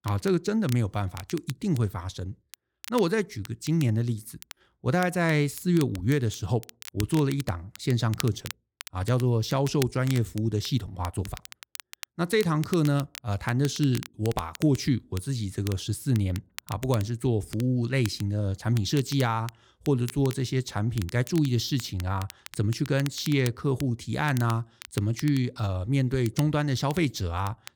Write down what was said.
啊，这个真的没有办法，就一定会发生。那我再举个今年的例子，我大概在四月、五月的时候，我做了一档线上课程啊，叫做《销售专业服务的系统化做法》。那这堂课呢，呃，谈的是我把过去我自己这个十四年。啊，不管是做服务类型的产品设计啊，或者做这些产品该注意的事情啊，怎么去跟企业客户提案啊，怎么去呃面对终端的消费者啊